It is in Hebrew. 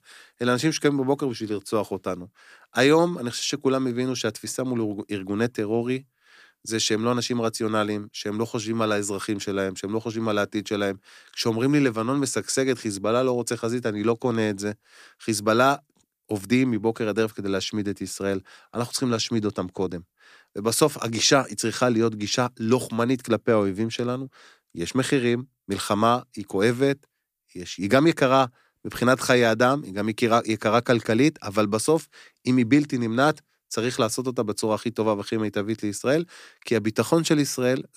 אלא אנשים שקמים בבוקר בשביל לרצוח אותנו. היום, אני חושב שכולם הבינו שהתפיסה מול ארגוני טרורי, זה שהם לא אנשים רציונליים, שהם לא חושבים על האזרחים שלהם, שהם לא חושבים על העתיד שלהם. כשאומרים לי, לבנון משגשגת, חיזב� עובדים מבוקר עד ערב כדי להשמיד את ישראל, אנחנו צריכים להשמיד אותם קודם. ובסוף הגישה, היא צריכה להיות גישה לוחמנית לא כלפי האויבים שלנו. יש מחירים, מלחמה היא כואבת, יש, היא גם יקרה מבחינת חיי אדם, היא גם יקרה, היא יקרה כלכלית, אבל בסוף, אם היא בלתי נמנעת, צריך לעשות אותה בצורה הכי טובה והכי מיטבית לישראל, כי הביטחון של ישראל